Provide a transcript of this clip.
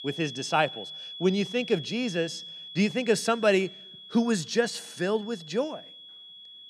with his disciples? When you think of Jesus, do you think of somebody who was just filled with joy?